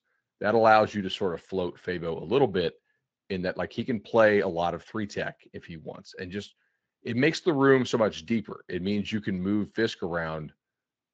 that allows you to sort of float Fabo a little bit. In that, like he can play a lot of three tech if he wants, and just it makes the room so much deeper. It means you can move Fisk around